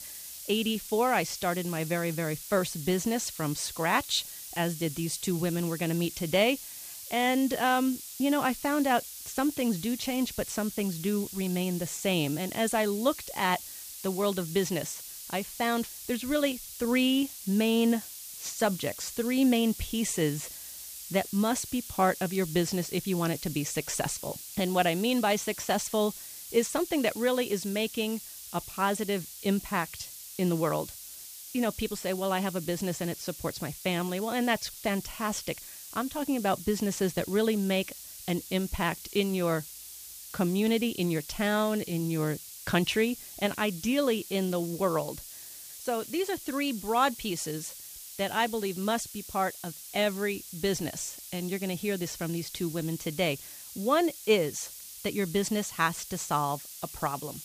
I started my very, very first business from scratch, as did these two women we're going to meet today. And, um, you know, I found out some things do change, but some things do remain the same. And as I looked at the world of business, I found there's really three main Subjects, three main pieces that must be part of your business if you want it to be successful. And what I mean by successful is something that really is making a positive impact in the world. You know, people say, well, I have a business and it supports my family. Well, and that's fantastic. I'm talking about businesses that really make an impact in your community, in your town, in your country, and ideally in the world. So these are three broad pieces. That I believe must be part of every business. And you're gonna hear this from these two women today. One is that your business has to solve a problem.